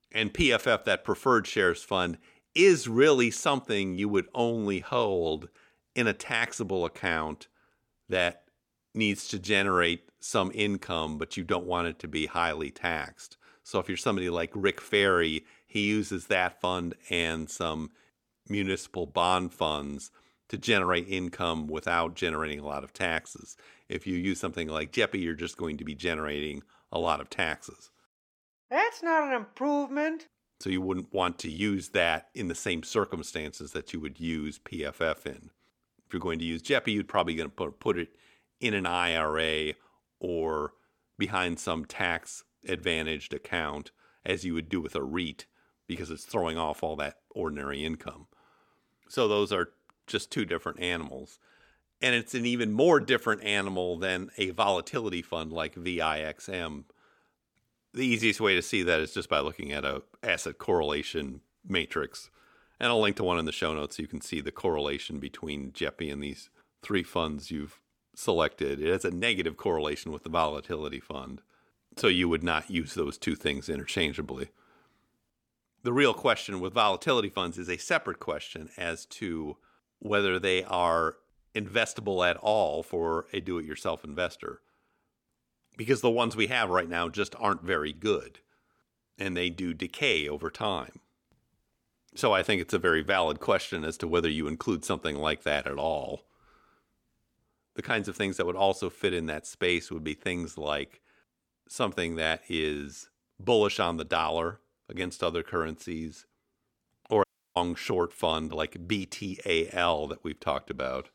And PFF, that preferred shares fund, is really something you would only hold. In a taxable account that needs to generate some income, but you don't want it to be highly taxed. So, if you're somebody like Rick Ferry, he uses that fund and some municipal bond funds to generate income without generating a lot of taxes. If you use something like JEPI, you're just going to be generating a lot of taxes. That's not an improvement. So, you wouldn't want to use that in the same circumstances that you would use PFF in. If you're going to use Jeppy, you would probably going to put it in an IRA or behind some tax-advantaged account, as you would do with a REIT, because it's throwing off all that ordinary income. So those are just two different animals, and it's an even more different animal than a volatility fund like VIXM. The easiest way to see that is just by looking at a asset correlation matrix. And I'll link to one in the show notes so you can see the correlation between JEPI and these three funds you've selected. It has a negative correlation with the volatility fund. So you would not use those two things interchangeably. The real question with volatility funds is a separate question as to whether they are investable at all for a do it yourself investor. Because the ones we have right now just aren't very good and they do decay over time. So I think it's a very valid question as to whether you include something like that at all. The kinds of things that would also fit in that space would be things like something that is bullish on the dollar against other currencies or long short fund like BTAL that we've talked about